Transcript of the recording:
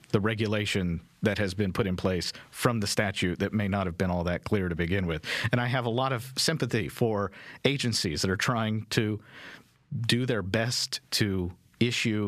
the regulation that has been put in place from the statute that may not have been all that clear to begin with and i have a lot of sympathy for agencies that are trying to do their best to issue